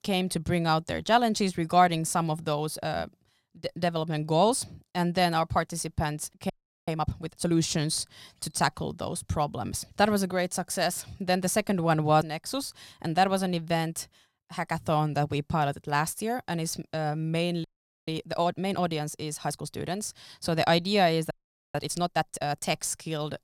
came to bring out their challenges regarding some of those uh, d- development goals, and then our participants came up with solutions to tackle those problems. That was a great success. Then the second one was Nexus, and that was an event. Hackathon that we piloted last year, and it's uh, mainly the od- main audience is high school students. So, the idea is that it's not that uh, tech skilled,